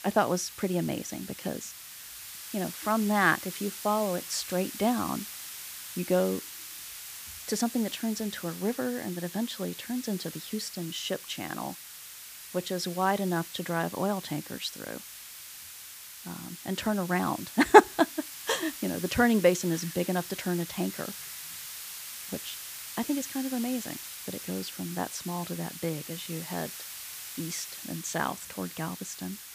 I thought was pretty amazing because, you know, from that, if you follow it straight down, you go. To something that turns into a river and that eventually turns into the Houston Ship Channel, which is wide enough to drive oil tankers through um, and turn around. you know, the turning basin is big enough to turn a tanker, which I think is kind of amazing that it goes from that small to that big as you head east and south toward Galveston.